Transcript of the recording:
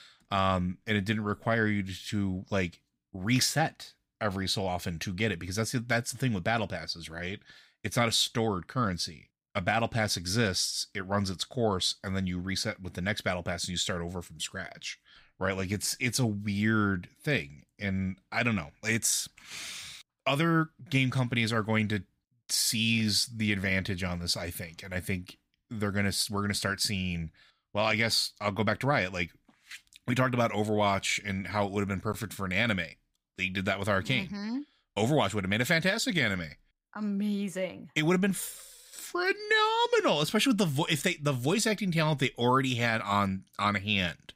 um, and it didn't require you to, to like reset every so often to get it because that's the, that's the thing with battle passes, right? It's not a stored currency. A battle pass exists, it runs its course, and then you reset with the next battle pass and you start over from scratch, right? Like it's it's a weird thing, and I don't know. It's other game companies are going to sees the advantage on this I think and I think they're going to we're going to start seeing well I guess I'll go back to riot like we talked about Overwatch and how it would have been perfect for an anime they did that with Arcane mm-hmm. Overwatch would have made a fantastic anime amazing it would have been f- phenomenal especially with the vo- if they the voice acting talent they already had on on hand